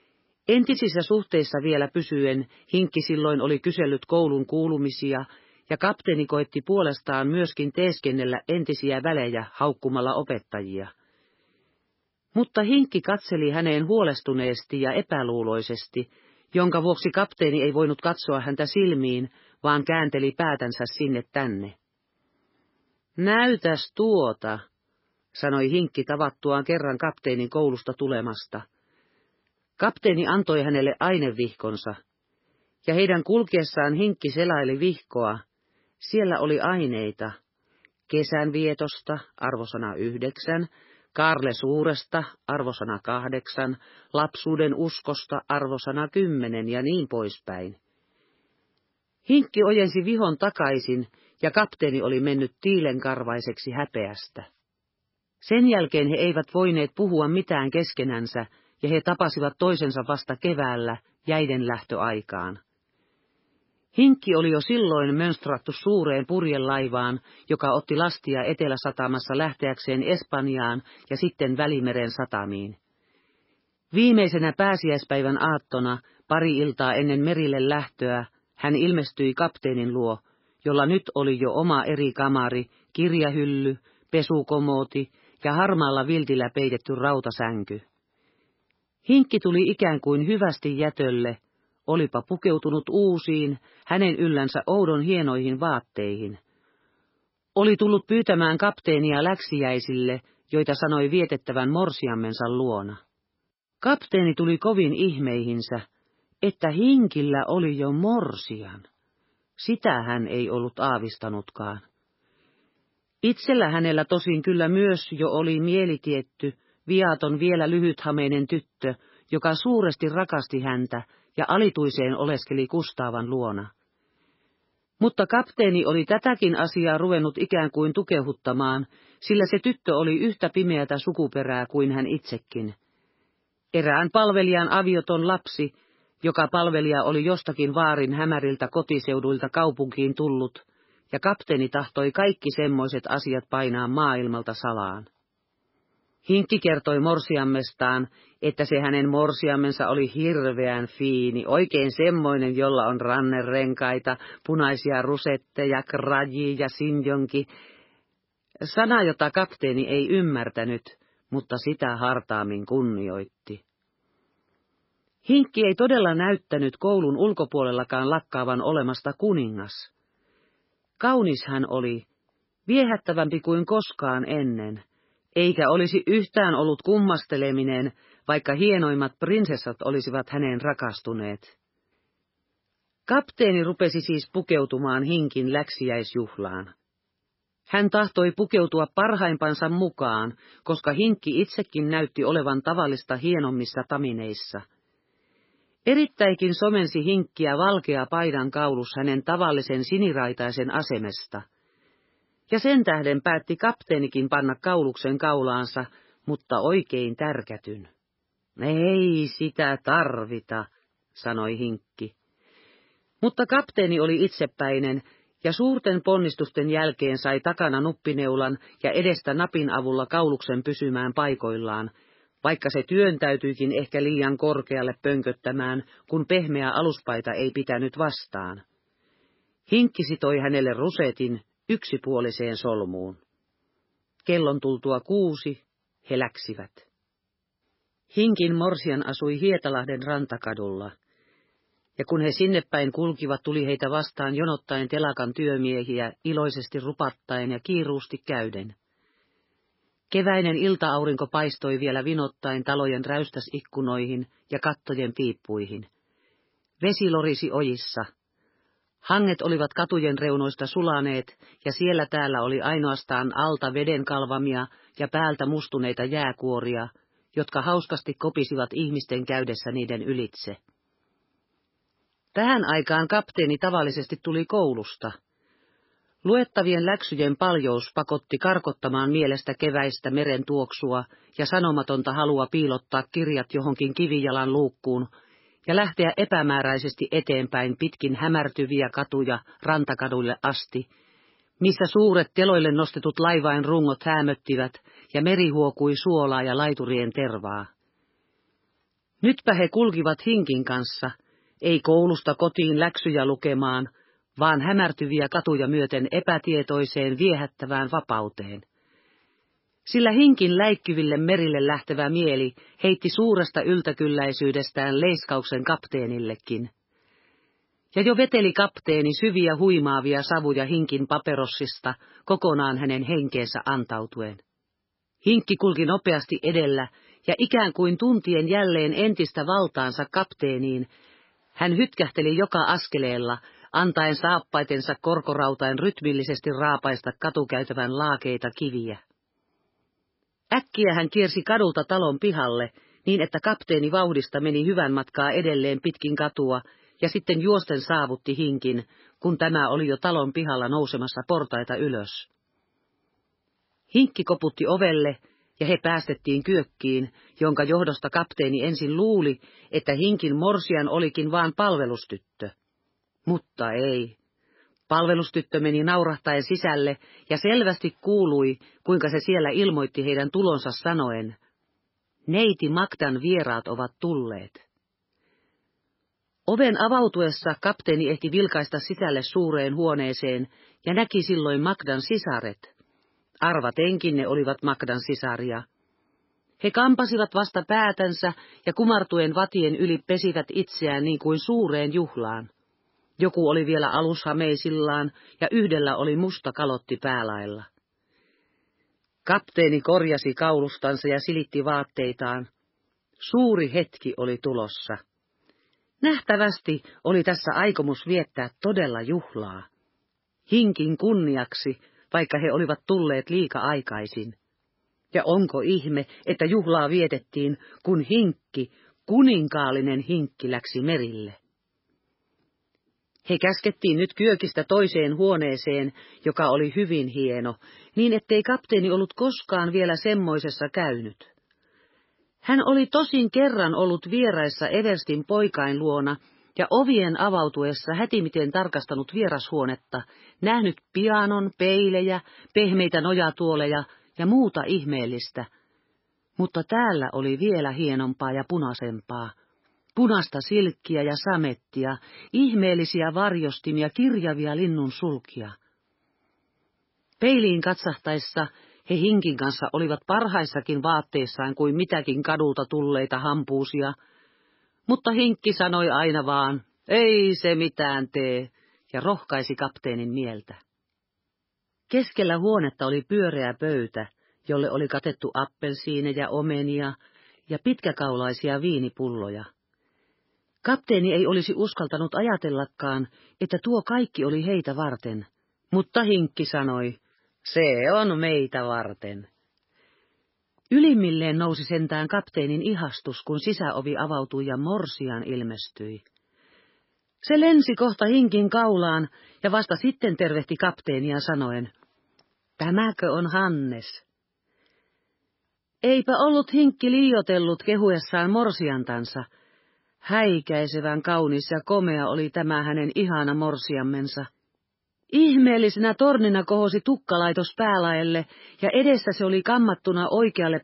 Entisissä suhteissa vielä pysyen, Hinki silloin oli kysellyt koulun kuulumisia, ja kapteeni koitti puolestaan myöskin teeskennellä entisiä välejä haukkumalla opettajia. Mutta Hinki katseli häneen huolestuneesti ja epäluuloisesti, jonka vuoksi kapteeni ei voinut katsoa häntä silmiin, vaan käänteli päätänsä sinne tänne. Näytäs tuota, sanoi Hinkki tavattuaan kerran kapteenin koulusta tulemasta. Kapteeni antoi hänelle ainevihkonsa, ja heidän kulkiessaan Hinkki selaili vihkoa. Siellä oli aineita. Kesän vietosta, arvosana yhdeksän, Karle Suuresta, arvosana kahdeksan, lapsuuden uskosta, arvosana kymmenen ja niin poispäin. Hinkki ojensi vihon takaisin ja kapteeni oli mennyt tiilen karvaiseksi häpeästä. Sen jälkeen he eivät voineet puhua mitään keskenänsä, ja he tapasivat toisensa vasta keväällä jäiden lähtöaikaan. Hinkki oli jo silloin mönstrattu suureen purjelaivaan, joka otti lastia Eteläsatamassa lähteäkseen Espanjaan ja sitten Välimeren satamiin. Viimeisenä pääsiäispäivän aattona, pari iltaa ennen merille lähtöä, hän ilmestyi kapteenin luo, jolla nyt oli jo oma eri kamari, kirjahylly, pesukomooti, ja harmaalla viltillä peitetty rautasänky. Hinkki tuli ikään kuin hyvästi jätölle, olipa pukeutunut uusiin, hänen yllänsä oudon hienoihin vaatteihin. Oli tullut pyytämään kapteenia läksijäisille, joita sanoi vietettävän morsiammensa luona. Kapteeni tuli kovin ihmeihinsä, että hinkillä oli jo morsian. Sitä hän ei ollut aavistanutkaan. Itsellä hänellä tosin kyllä myös jo oli mielitietty viaton vielä lyhythameinen tyttö joka suuresti rakasti häntä ja alituiseen oleskeli kustaavan luona mutta kapteeni oli tätäkin asiaa ruvennut ikään kuin tukehuttamaan sillä se tyttö oli yhtä pimeätä sukuperää kuin hän itsekin erään palvelijan avioton lapsi joka palvelija oli jostakin vaarin hämäriltä kotiseuduilta kaupunkiin tullut ja kapteeni tahtoi kaikki semmoiset asiat painaa maailmalta salaan. Hinkki kertoi morsiammestaan, että se hänen morsiamensa oli hirveän fiini, oikein semmoinen, jolla on rannerenkaita, punaisia rusetteja, kraji ja sinjonki. Sana, jota kapteeni ei ymmärtänyt, mutta sitä hartaammin kunnioitti. Hinkki ei todella näyttänyt koulun ulkopuolellakaan lakkaavan olemasta kuningas. Kaunis hän oli, viehättävämpi kuin koskaan ennen, eikä olisi yhtään ollut kummasteleminen, vaikka hienoimmat prinsessat olisivat häneen rakastuneet. Kapteeni rupesi siis pukeutumaan hinkin läksiäisjuhlaan. Hän tahtoi pukeutua parhaimpansa mukaan, koska hinki itsekin näytti olevan tavallista hienommissa tamineissa. Erittäinkin somensi hinkkiä valkea paidan kaulus hänen tavallisen siniraitaisen asemesta. Ja sen tähden päätti kapteenikin panna kauluksen kaulaansa, mutta oikein tärkätyn. Ei sitä tarvita, sanoi hinkki. Mutta kapteeni oli itsepäinen ja suurten ponnistusten jälkeen sai takana nuppineulan ja edestä napin avulla kauluksen pysymään paikoillaan, vaikka se työntäytyikin ehkä liian korkealle pönköttämään, kun pehmeä aluspaita ei pitänyt vastaan. Hinkki sitoi hänelle rusetin yksipuoliseen solmuun. Kellon tultua kuusi he läksivät. Hinkin morsian asui Hietalahden rantakadulla. Ja kun he sinne päin kulkivat, tuli heitä vastaan jonottaen telakan työmiehiä iloisesti rupattaen ja kiiruusti käyden. Keväinen ilta paistoi vielä vinottain talojen räystäsikkunoihin ja kattojen piippuihin. Vesi lorisi ojissa. Hanget olivat katujen reunoista sulaneet ja siellä täällä oli ainoastaan alta vedenkalvamia ja päältä mustuneita jääkuoria, jotka hauskasti kopisivat ihmisten käydessä niiden ylitse. Tähän aikaan kapteeni tavallisesti tuli koulusta – Luettavien läksyjen paljous pakotti karkottamaan mielestä keväistä meren tuoksua ja sanomatonta halua piilottaa kirjat johonkin kivijalan luukkuun ja lähteä epämääräisesti eteenpäin pitkin hämärtyviä katuja rantakaduille asti, missä suuret teloille nostetut laivain rungot hämöttivät ja meri huokui suolaa ja laiturien tervaa. Nytpä he kulkivat hinkin kanssa, ei koulusta kotiin läksyjä lukemaan, vaan hämärtyviä katuja myöten epätietoiseen viehättävään vapauteen. Sillä Hinkin läikkyville merille lähtevä mieli heitti suuresta yltäkylläisyydestään leiskauksen kapteenillekin. Ja jo veteli kapteeni syviä huimaavia savuja Hinkin paperossista kokonaan hänen henkeensä antautuen. Hinkki kulki nopeasti edellä, ja ikään kuin tuntien jälleen entistä valtaansa kapteeniin, hän hytkähteli joka askeleella, antaen saappaitensa korkorautaen rytmillisesti raapaista katukäytävän laakeita kiviä. Äkkiä hän kiersi kadulta talon pihalle niin, että kapteeni vauhdista meni hyvän matkaa edelleen pitkin katua ja sitten juosten saavutti hinkin, kun tämä oli jo talon pihalla nousemassa portaita ylös. Hinkki koputti ovelle. Ja he päästettiin kyökkiin, jonka johdosta kapteeni ensin luuli, että Hinkin Morsian olikin vaan palvelustyttö. Mutta ei. Palvelustyttö meni naurahtaen sisälle ja selvästi kuului, kuinka se siellä ilmoitti heidän tulonsa sanoen: Neiti Magdan vieraat ovat tulleet. Oven avautuessa kapteeni ehti vilkaista sisälle suureen huoneeseen ja näki silloin Magdan sisaret. Arvatenkin ne olivat Magdan sisaria. He kampasivat vasta päätänsä ja kumartuen vatien yli pesivät itseään niin kuin suureen juhlaan. Joku oli vielä alushameisillaan ja yhdellä oli musta kalotti päälailla. Kapteeni korjasi kaulustansa ja silitti vaatteitaan. Suuri hetki oli tulossa. Nähtävästi oli tässä aikomus viettää todella juhlaa. Hinkin kunniaksi vaikka he olivat tulleet liika aikaisin. Ja onko ihme, että juhlaa vietettiin, kun hinkki, kuninkaallinen hinkki, läksi merille. He käskettiin nyt kyökistä toiseen huoneeseen, joka oli hyvin hieno, niin ettei kapteeni ollut koskaan vielä semmoisessa käynyt. Hän oli tosin kerran ollut vieraissa Everstin poikain luona, ja ovien avautuessa hätimiten tarkastanut vierashuonetta, nähnyt pianon, peilejä, pehmeitä nojatuoleja ja muuta ihmeellistä. Mutta täällä oli vielä hienompaa ja punaisempaa. Punasta silkkiä ja samettia, ihmeellisiä varjostimia, kirjavia linnun sulkia. Peiliin katsahtaessa he hinkin kanssa olivat parhaissakin vaatteissaan kuin mitäkin kadulta tulleita hampuusia, mutta Hinkki sanoi aina vaan, ei se mitään tee, ja rohkaisi kapteenin mieltä. Keskellä huonetta oli pyöreä pöytä, jolle oli katettu appelsiineja, omenia ja pitkäkaulaisia viinipulloja. Kapteeni ei olisi uskaltanut ajatellakaan, että tuo kaikki oli heitä varten, mutta Hinkki sanoi, se on meitä varten. Ylimmilleen nousi sentään kapteenin ihastus, kun sisäovi avautui ja morsian ilmestyi. Se lensi kohta hinkin kaulaan ja vasta sitten tervehti kapteenia sanoen, Tämäkö on Hannes? Eipä ollut hinkki liiotellut kehuessaan morsiantansa. Häikäisevän kaunis ja komea oli tämä hänen ihana morsiammensa. Ihmeellisenä tornina kohosi tukkalaitos päälaelle ja edessä se oli kammattuna oikealle